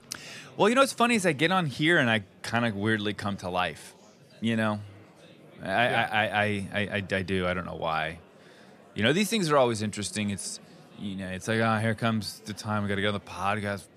Well, you know what's funny is I get on here and I kind of weirdly come to life. You know. I, yeah. I, I I I I do. I don't know why. You know, these things are always interesting. It's you know, it's like, oh, here comes the time we gotta go on the podcast,